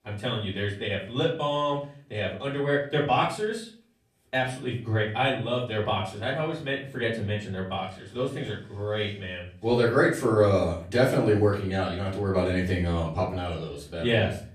I'm telling you, there's they have lip balm, they have underwear, they're boxers. Absolutely great. I love their boxers. I always meant forget to mention their boxers. Those things are great, man. Well, they're great for uh definitely working out. You don't have to worry about anything um popping out of those. Bad yeah, boys.